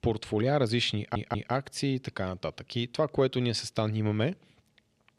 портфолиа, различни акции и така нататък. И това, което ние стан имаме,